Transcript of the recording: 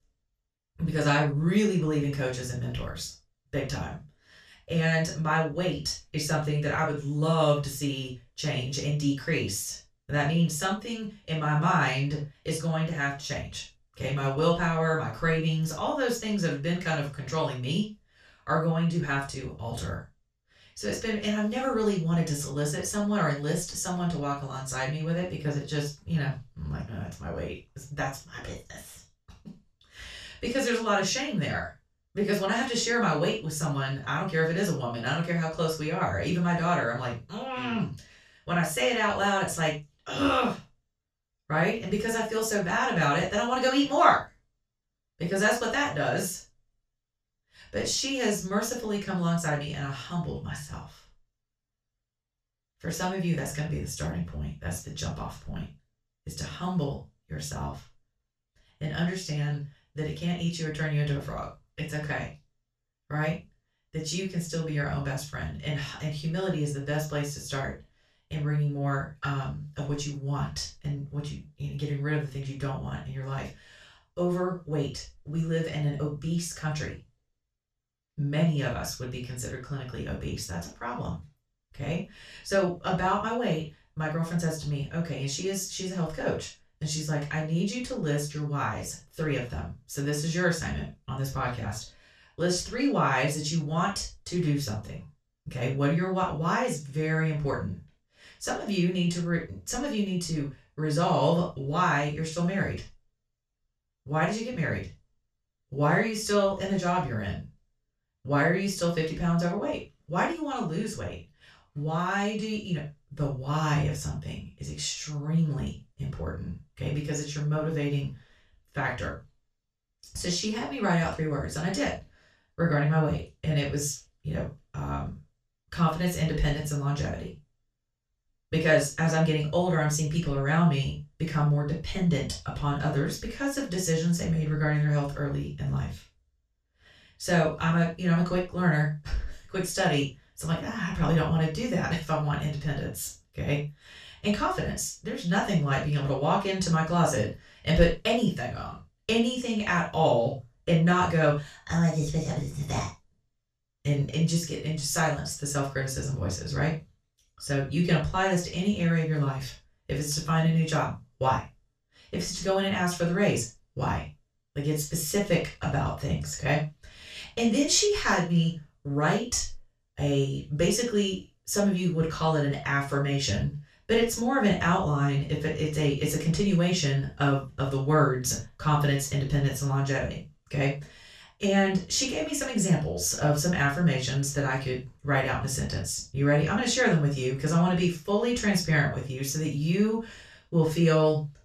because I really believe in coaches and mentors big time and my weight is something that i would love to see change and decrease and that means something in my mind is going to have to change okay my willpower my cravings all those things that have been kind of controlling me are going to have to alter so it's been and i've never really wanted to solicit someone or enlist someone to walk alongside me with it because it just you know i'm like that's oh, my weight that's my business because there's a lot of shame there because when I have to share my weight with someone, I don't care if it is a woman. I don't care how close we are. Even my daughter, I'm like, mm. when I say it out loud, it's like, Ugh. right? And because I feel so bad about it, then I want to go eat more because that's what that does. But she has mercifully come alongside me and I humbled myself. For some of you, that's going to be the starting point. That's the jump off point is to humble yourself and understand that it can't eat you or turn you into a frog. It's okay, right? That you can still be your own best friend, and, and humility is the best place to start in bringing more um, of what you want and what you, you, know, getting rid of the things you don't want in your life. Overweight. We live in an obese country. Many of us would be considered clinically obese. That's a problem. Okay. So about my weight, my girlfriend says to me, okay, and she is she's a health coach. And she's like, "I need you to list your whys, three of them." So this is your assignment on this podcast: list three whys that you want to do something. Okay, what are your whys? Why is very important. Some of you need to re- some of you need to resolve why you're still married. Why did you get married? Why are you still in the job you're in? Why are you still fifty pounds overweight? Why do you want to lose weight? Why do you? You know, the why of something is extremely important. Okay, because it's your motivating factor so she had me write out three words and i did regarding my weight and it was you know um, confidence independence and longevity because as i'm getting older i'm seeing people around me become more dependent upon others because of decisions they made regarding their health early in life so i'm a you know i'm a quick learner quick study so i'm like ah, i probably don't want to do that if i want independence Okay, and confidence. There's nothing like being able to walk into my closet and put anything on, anything at all, and not go, "Oh, I just put something this fat," and and just get into silence the self-criticism voices. Right. So you can apply this to any area of your life. If it's to find a new job, why? If it's to go in and ask for the raise, why? Like it's specific about things. Okay. And then she had me write a basically. Some of you would call it an affirmation, but it's more of an outline if it, it's, a, it's a continuation of, of the words confidence, independence, and longevity. okay? And she gave me some examples of some affirmations that I could write out in a sentence. You ready? I'm going to share them with you because I want to be fully transparent with you so that you will feel